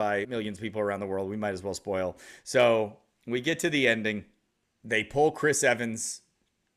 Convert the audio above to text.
millions of people around the world. We might as well spoil. So we get to the ending. They pull Chris Evans,